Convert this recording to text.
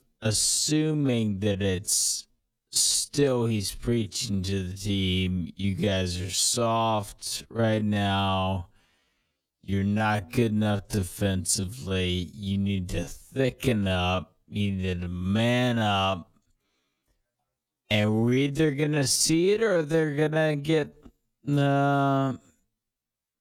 assuming that it's still he's preaching to the team you guys are soft right now you're not good enough defensively you need to thicken up you need to man up and we're either going to see it or they're going to get uh,